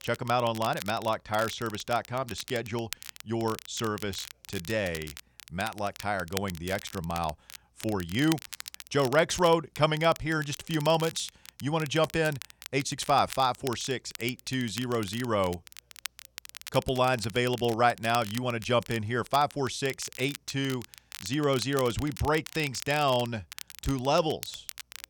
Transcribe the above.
Check them out online at matlocktireservice.com to schedule your service today. Matlock Tire going the extra mile for you. Joe Rex Road coming up here in just a few moments. You want to jump in? 865 546 8200. Couple lines available right now. You want to jump in here? 546 8200 as we break things down to levels